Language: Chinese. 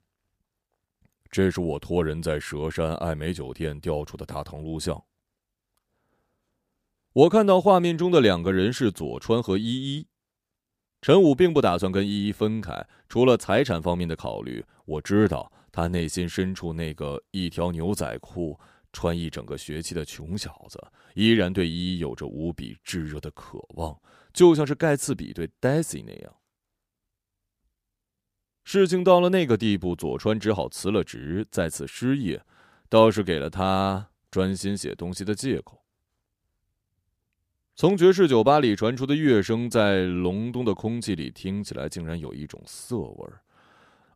。这是我托人在蛇山爱美酒店调出的大堂录像。我看到画面中的两个人是左川和依依。陈武并不打算跟依依分开，除了财产方面的考虑，我知道他内心深处那个一条牛仔裤穿一整个学期的穷小子，依然对依依有着无比炙热的渴望，就像是盖茨比对黛西那样。事情到了那个地步，佐川只好辞了职，再次失业，倒是给了他专心写东西的借口。从爵士酒吧里传出的乐声，在隆冬的空气里听起来，竟然有一种涩味儿